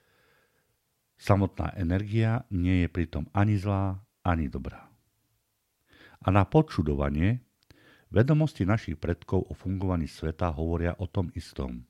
Samotná energia nie je pritom ani zlá, ani dobrá. A na počúvanie. Vedomosti našich predkov o fungovaní sveta hovoria o tom istom.